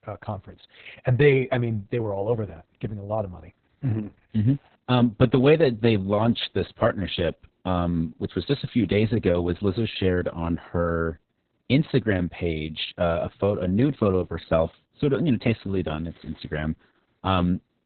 conference, and they, I mean, they were all over that, giving a lot of money. Mm-hmm. Mm-hmm. Um, but the way that they launched this partnership, um, which was just a few days ago, was Lizzo shared on her Instagram page uh, a photo, a nude photo of herself, sort of you know tastefully done. It's Instagram, um,